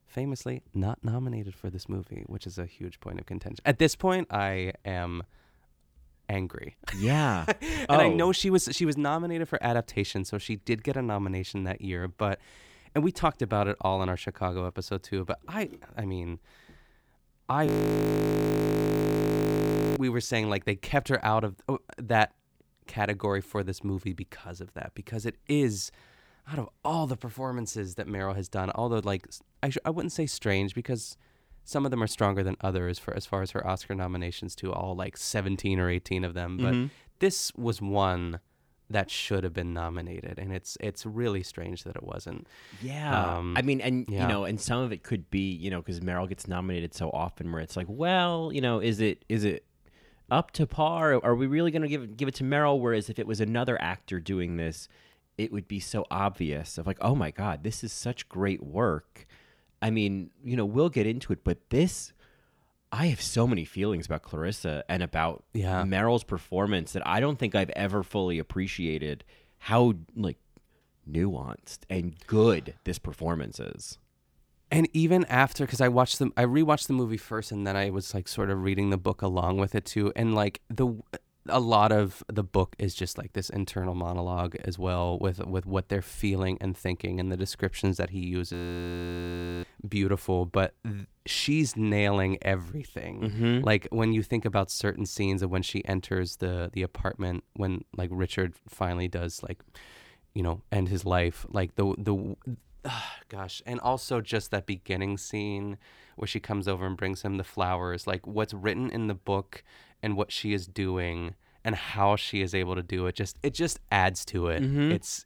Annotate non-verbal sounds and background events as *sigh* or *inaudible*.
famously not nominated for this movie, which is a huge point of contention. At this point, I am angry. Yeah. Oh. *laughs* and I know she was she was nominated for adaptation, so she did get a nomination that year, but and we talked about it all in our chicago episode too but i i mean i we were saying like they kept her out of that category for this movie because of that because it is out of all the performances that meryl has done although like i, sh- I wouldn't say strange because some of them are stronger than others for as far as her oscar nominations to all like 17 or 18 of them mm-hmm. but this was one that should have been nominated, and it's it's really strange that it wasn't. Yeah, um, I mean, and yeah. you know, and some of it could be, you know, because Meryl gets nominated so often, where it's like, well, you know, is it is it up to par? Are we really going to give give it to Meryl? Whereas if it was another actor doing this, it would be so obvious of like, oh my god, this is such great work. I mean, you know, we'll get into it, but this. I have so many feelings about Clarissa and about yeah. Meryl's performance that I don't think I've ever fully appreciated how like nuanced and good this performance is. And even after, because I watched them, I rewatched the movie first, and then I was like sort of reading the book along with it too. And like the a lot of the book is just like this internal monologue as well with with what they're feeling and thinking, and the descriptions that he uses beautiful, but. Mm-hmm. She's nailing everything. Mm-hmm. Like when you think about certain scenes of when she enters the the apartment when like Richard finally does like you know end his life like the the uh, gosh and also just that beginning scene where she comes over and brings him the flowers like what's written in the book and what she is doing and how she is able to do it, just it just adds to it. Mm-hmm. It's